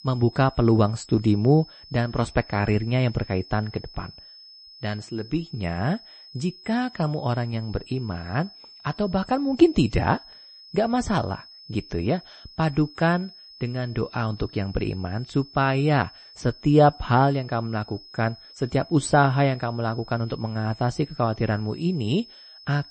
membuka peluang studimu dan prospek karirnya yang berkaitan ke depan. Dan selebihnya, jika kamu orang yang beriman atau bahkan mungkin tidak, gak masalah gitu ya. Padukan dengan doa untuk yang beriman, supaya setiap hal yang kamu lakukan, setiap usaha yang kamu lakukan untuk mengatasi kekhawatiranmu ini